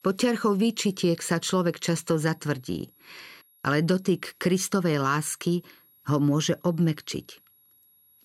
Poťachou výčitiek sa človek často zatvrdí, ale dotyk Kristovej lásky ho môže obmekčiť.